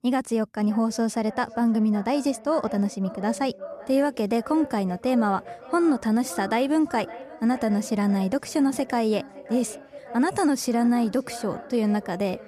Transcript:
速、2月4日に放送された番組のダイジェストをお楽しみください。というわけで、今回のテーマは、本の楽しさ大分解、あなたの知らない読書の世界へです。あなたの知らない読書という中で